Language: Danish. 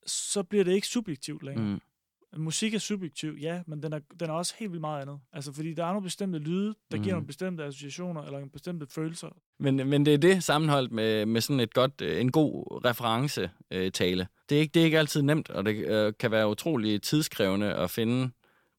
så bliver det ikke subjektivt længere. Mm. Musik er subjektiv, ja, men den er, den er også helt vildt meget andet. Altså, fordi der er nogle bestemte lyde, der mm-hmm. giver nogle bestemte associationer, eller nogle bestemte følelser. Men, men det er det sammenholdt med, med sådan et godt, en god referencetale. Øh, det, det er ikke altid nemt, og det øh, kan være utroligt tidskrævende at finde,